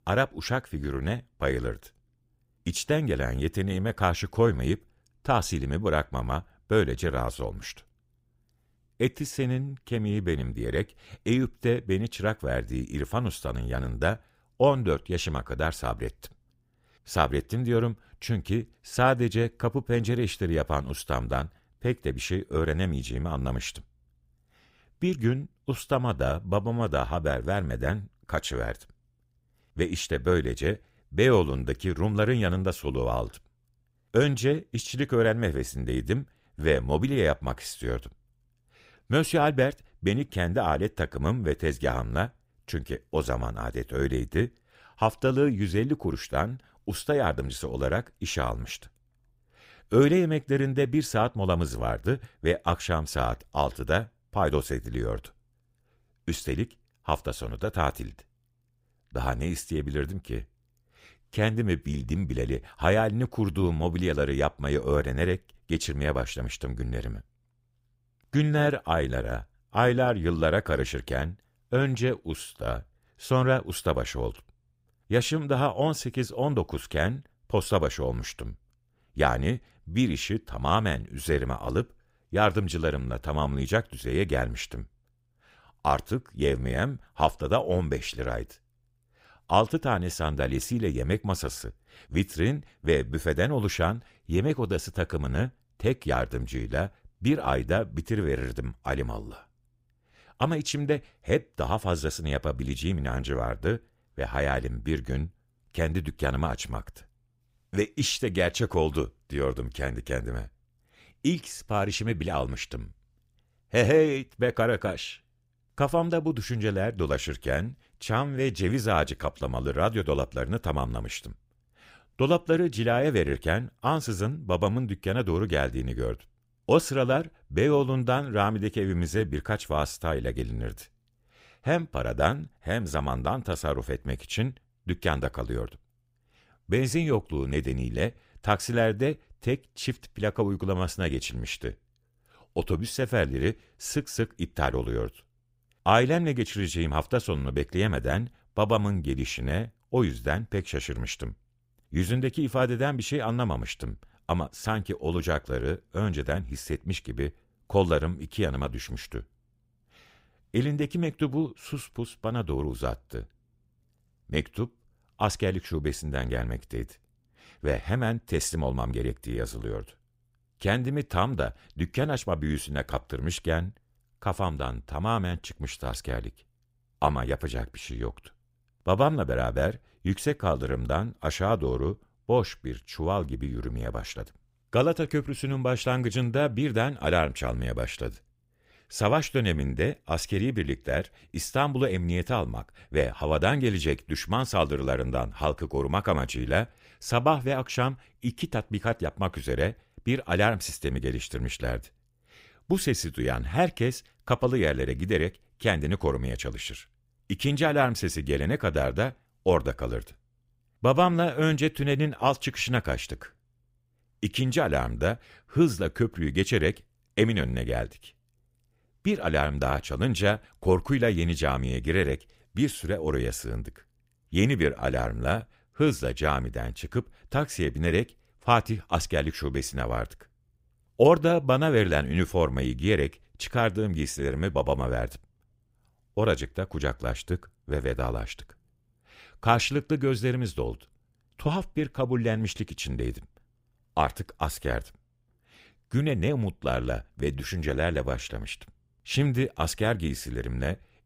Arap uşak figürüne bayılırdı. İçten gelen yeteneğime karşı koymayıp tahsilimi bırakmama böylece razı olmuştu. Eti senin, kemiği benim diyerek Eyüp de beni çırak verdiği İrfan Usta'nın yanında 14 yaşıma kadar sabrettim. Sabrettim diyorum çünkü sadece kapı pencere işleri yapan ustamdan pek de bir şey öğrenemeyeceğimi anlamıştım. Bir gün ustama da babama da haber vermeden kaçıverdim. Ve işte böylece Beyoğlu'ndaki Rumların yanında soluğu aldım. Önce işçilik öğrenme hevesindeydim ve mobilya yapmak istiyordum. Mösyö Albert beni kendi alet takımım ve tezgahımla, çünkü o zaman adet öyleydi, haftalığı 150 kuruştan usta yardımcısı olarak işe almıştı. Öğle yemeklerinde bir saat molamız vardı ve akşam saat 6'da paydos ediliyordu. Üstelik hafta sonu da tatildi. Daha ne isteyebilirdim ki? kendimi bildim bileli hayalini kurduğu mobilyaları yapmayı öğrenerek geçirmeye başlamıştım günlerimi. Günler aylara, aylar yıllara karışırken önce usta, sonra ustabaşı oldum. Yaşım daha 18-19 iken postabaşı olmuştum. Yani bir işi tamamen üzerime alıp yardımcılarımla tamamlayacak düzeye gelmiştim. Artık yevmiyem haftada 15 liraydı. 6 tane sandalyesiyle yemek masası, vitrin ve büfeden oluşan yemek odası takımını tek yardımcıyla bir ayda bitir verirdim Alimallı. Ama içimde hep daha fazlasını yapabileceğim inancı vardı ve hayalim bir gün kendi dükkanımı açmaktı. Ve işte gerçek oldu diyordum kendi kendime. İlk siparişimi bile almıştım. Hey hey be Karakaş! Kafamda bu düşünceler dolaşırken, çam ve ceviz ağacı kaplamalı radyo dolaplarını tamamlamıştım. Dolapları cilaya verirken, ansızın babamın dükkana doğru geldiğini gördüm. O sıralar, Beyoğlu'ndan Rami'deki evimize birkaç vasıta ile gelinirdi. Hem paradan hem zamandan tasarruf etmek için dükkanda kalıyordum. Benzin yokluğu nedeniyle taksilerde tek çift plaka uygulamasına geçilmişti. Otobüs seferleri sık sık iptal oluyordu. Ailemle geçireceğim hafta sonunu bekleyemeden babamın gelişine o yüzden pek şaşırmıştım. Yüzündeki ifadeden bir şey anlamamıştım ama sanki olacakları önceden hissetmiş gibi kollarım iki yanıma düşmüştü. Elindeki mektubu sus pus bana doğru uzattı. Mektup askerlik şubesinden gelmekteydi ve hemen teslim olmam gerektiği yazılıyordu. Kendimi tam da dükkan açma büyüsüne kaptırmışken kafamdan tamamen çıkmıştı askerlik. Ama yapacak bir şey yoktu. Babamla beraber yüksek kaldırımdan aşağı doğru boş bir çuval gibi yürümeye başladım. Galata Köprüsü'nün başlangıcında birden alarm çalmaya başladı. Savaş döneminde askeri birlikler İstanbul'u emniyete almak ve havadan gelecek düşman saldırılarından halkı korumak amacıyla sabah ve akşam iki tatbikat yapmak üzere bir alarm sistemi geliştirmişlerdi. Bu sesi duyan herkes kapalı yerlere giderek kendini korumaya çalışır. İkinci alarm sesi gelene kadar da orada kalırdı. Babamla önce tünelin alt çıkışına kaçtık. İkinci alarmda hızla köprüyü geçerek emin önüne geldik. Bir alarm daha çalınca korkuyla yeni camiye girerek bir süre oraya sığındık. Yeni bir alarmla hızla camiden çıkıp taksiye binerek Fatih Askerlik Şubesi'ne vardık. Orada bana verilen üniformayı giyerek çıkardığım giysilerimi babama verdim. Oracıkta kucaklaştık ve vedalaştık. Karşılıklı gözlerimiz doldu. Tuhaf bir kabullenmişlik içindeydim. Artık askerdim. Güne ne umutlarla ve düşüncelerle başlamıştım. Şimdi asker giysilerimle